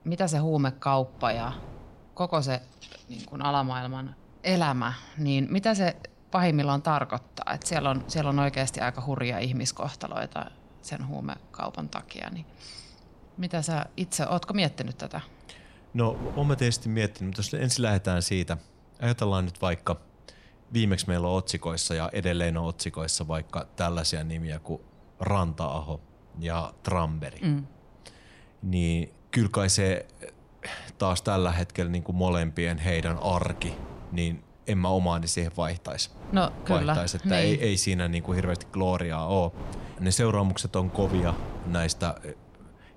mitä se huumekauppa ja koko se niin kuin alamaailman elämä, niin mitä se pahimmillaan tarkoittaa, että siellä on, siellä on oikeasti aika hurja ihmiskohtaloita sen huumekaupan takia. Niin. Mitä sä itse, ootko miettinyt tätä? No, oon mä tietysti miettinyt, mutta jos ensin lähdetään siitä. Ajatellaan nyt vaikka, viimeksi meillä on otsikoissa ja edelleen on otsikoissa vaikka tällaisia nimiä kuin Rantaaho ja Tramberi. Mm. Niin kyllä se taas tällä hetkellä niin kuin molempien heidän arki, niin en mä omaani siihen vaihtaisi. No kyllä. Vaihtais, että ei, ei siinä niin kuin hirveästi gloriaa ole. Ne seuraamukset on kovia näistä